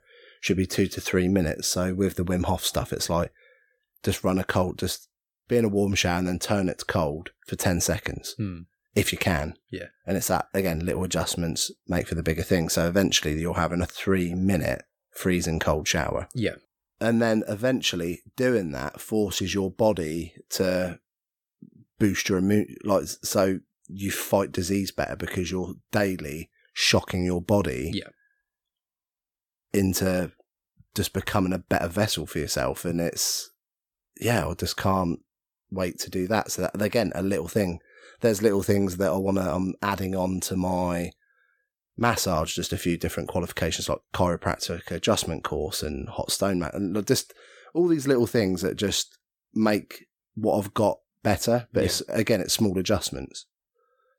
should be two to three minutes so with the wim hof stuff it's like just run a cold just be in a warm shower and then turn it to cold for 10 seconds mm. if you can yeah and it's that again little adjustments make for the bigger thing so eventually you're having a three minute freezing cold shower yeah and then eventually, doing that forces your body to boost your immune. Like so, you fight disease better because you're daily shocking your body yeah. into just becoming a better vessel for yourself. And it's yeah, I just can't wait to do that. So that, again, a little thing. There's little things that I want to. I'm adding on to my massage just a few different qualifications like chiropractic adjustment course and hot stone mat and just all these little things that just make what i've got better but yeah. it's, again it's small adjustments